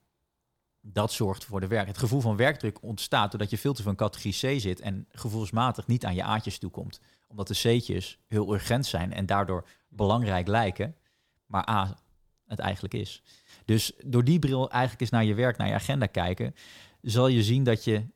Dat zorgt voor de werk. Het gevoel van werkdruk ontstaat doordat je veel te veel in categorie C zit... en gevoelsmatig niet aan je A'tjes toekomt. Omdat de C'tjes heel urgent zijn en daardoor belangrijk lijken. Maar A het eigenlijk is. Dus door die bril eigenlijk eens naar je werk, naar je agenda kijken zal je zien dat je